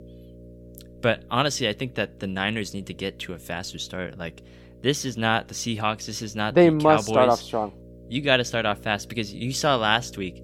But honestly, I think that the Niners need to get to a faster start. Like, this is not the Seahawks, this is not they the must Cowboys. start off strong. You got to start off fast because you saw last week